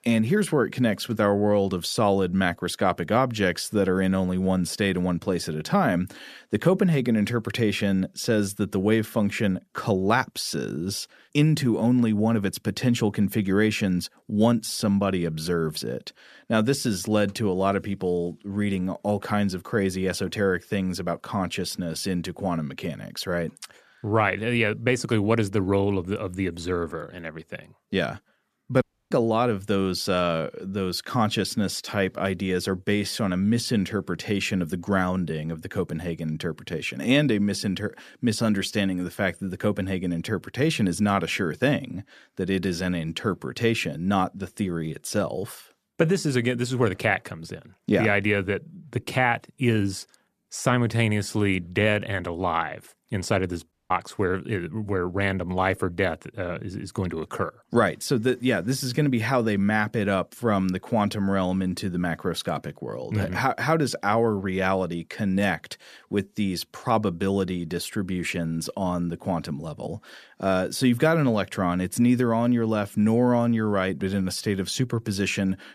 and here's where it connects with our world of solid macroscopic objects that are in only one state and one place at a time. The Copenhagen interpretation says that the wave function collapses into only one of its potential configurations once somebody observes it. Now, this has led to a lot of people reading all kinds of crazy esoteric things about consciousness into quantum mechanics, right? Right. Yeah. Basically what is the role of the of the observer in everything. Yeah. But think a lot of those uh, those consciousness type ideas are based on a misinterpretation of the grounding of the Copenhagen interpretation, and a misinter- misunderstanding of the fact that the Copenhagen interpretation is not a sure thing; that it is an interpretation, not the theory itself. But this is again this is where the cat comes in. Yeah. the idea that the cat is. Simultaneously dead and alive inside of this box, where where random life or death uh, is, is going to occur. Right. So, the, yeah, this is going to be how they map it up from the quantum realm into the macroscopic world. Mm-hmm. How, how does our reality connect with these probability distributions on the quantum level? Uh, so, you've got an electron; it's neither on your left nor on your right, but in a state of superposition,